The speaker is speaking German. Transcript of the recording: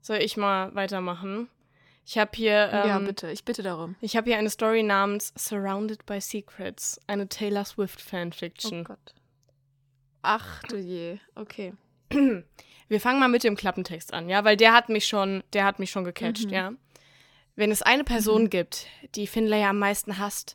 soll ich mal weitermachen? Ich habe hier. Ähm, ja, bitte, ich bitte darum. Ich habe hier eine Story namens Surrounded by Secrets, eine Taylor Swift Fanfiction. Oh Gott. Ach du je, okay. Wir fangen mal mit dem Klappentext an, ja, weil der hat mich schon, der hat mich schon gecatcht, mhm. ja. Wenn es eine Person gibt, die Finlay am meisten hasst,